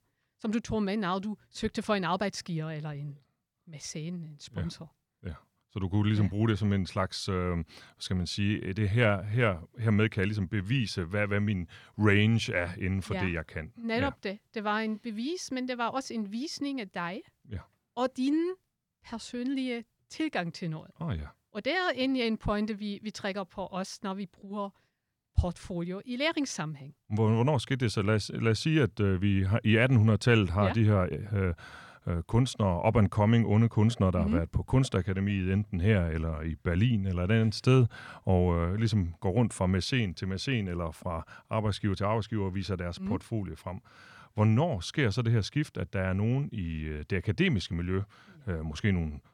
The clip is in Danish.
som du tog med, når du søgte for en arbejdsgiver eller en mæsen, en sponsor. Ja, ja. så du kunne ligesom ja. bruge det som en slags, øh, hvad skal man sige, det her, her, hermed kan jeg ligesom bevise, hvad, hvad min range er inden for ja. det, jeg kan. Ja. netop det. Det var en bevis, men det var også en visning af dig ja. og din personlige tilgang til noget. Oh, ja. Og det er egentlig en pointe, vi, vi trækker på os, når vi bruger portfolio i læringssammenhæng. Hvornår skete det så? Lad os, lad os sige, at øh, vi har, i 1800-tallet har ja. de her øh, øh, kunstnere, Up and Coming, onde kunstnere, der mm-hmm. har været på Kunstakademiet, enten her eller i Berlin eller et andet sted, og øh, ligesom går rundt fra museum til massen, eller fra arbejdsgiver til arbejdsgiver og viser deres mm-hmm. portfolio frem. Hvornår sker så det her skift, at der er nogen i øh, det akademiske miljø, øh, måske nogle?